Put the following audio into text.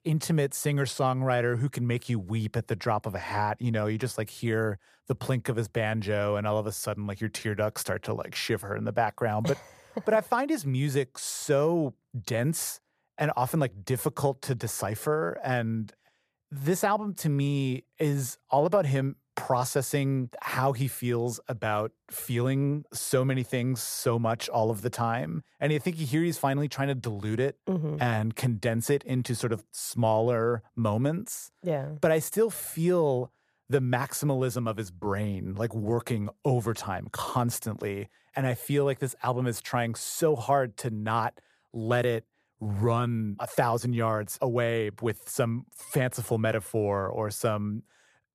intimate singer-songwriter who can make you weep at the drop of a hat you know you just like hear the plink of his banjo and all of a sudden like your tear ducts start to like shiver in the background but but i find his music so dense and often like difficult to decipher and this album to me is all about him Processing how he feels about feeling so many things so much all of the time. And I think here he's finally trying to dilute it mm-hmm. and condense it into sort of smaller moments. Yeah. But I still feel the maximalism of his brain like working overtime constantly. And I feel like this album is trying so hard to not let it run a thousand yards away with some fanciful metaphor or some